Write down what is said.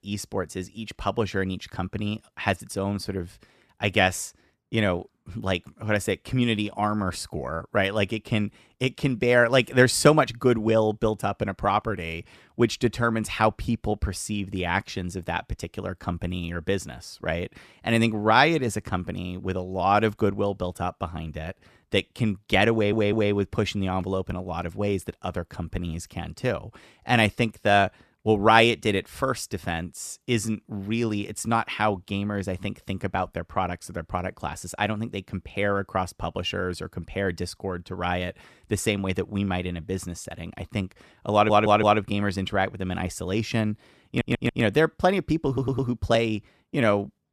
esports is each publisher and each company has its own sort of, I guess, you know like what i say community armor score right like it can it can bear like there's so much goodwill built up in a property which determines how people perceive the actions of that particular company or business right and i think riot is a company with a lot of goodwill built up behind it that can get away with pushing the envelope in a lot of ways that other companies can too and i think the well Riot did it first defense isn't really it's not how gamers I think think about their products or their product classes. I don't think they compare across publishers or compare Discord to Riot the same way that we might in a business setting. I think a lot of gamers interact with them in isolation. You know, there're plenty of people who play, you know,